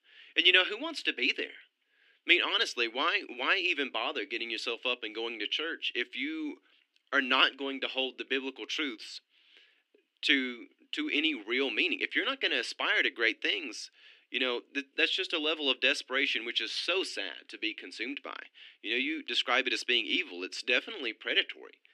and you know who wants to be there i mean honestly why, why even bother getting yourself up and going to church if you are not going to hold the biblical truths to to any real meaning. If you're not going to aspire to great things, you know th- that's just a level of desperation which is so sad to be consumed by. You know, you describe it as being evil. It's definitely predatory.